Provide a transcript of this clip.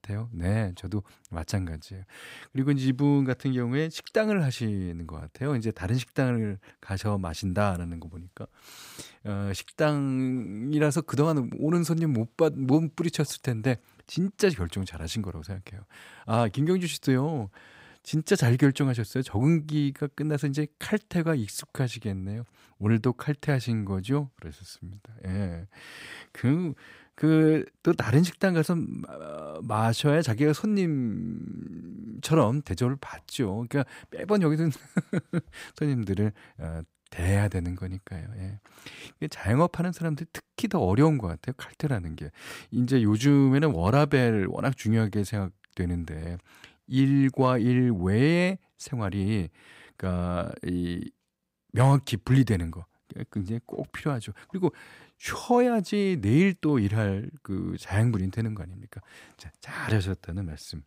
네, 저도 마찬가지예요. 그리고 이제 이분 같은 경우에 식당을 하시는 것 같아요. 이제 다른 식당을 가셔 마신다라는 거 보니까 식당이라서 그동안 오는 손님 못받못 못 뿌리쳤을 텐데 진짜 결정 잘하신 거라고 생각해요. 아 김경주 씨도요. 진짜 잘 결정하셨어요. 적응기가 끝나서 이제 칼퇴가 익숙하시겠네요. 오늘도 칼퇴 하신 거죠. 그러셨습니다. 예, 그, 그~ 또 다른 식당 가서 마셔야 자기가 손님처럼 대접을 받죠. 그러니까 매번 여기서 손님들을 대해야 되는 거니까요. 예, 자영업 하는 사람들이 특히 더 어려운 것 같아요. 칼퇴라는 게. 이제 요즘에는 워라밸 워낙 중요하게 생각되는데. 일과 일 외의 생활이 그러니까 이 명확히 분리되는 거 굉장히 꼭 필요하죠 그리고 쉬어야지 내일 또 일할 그 자양분이 되는 거 아닙니까 자, 잘하셨다는 말씀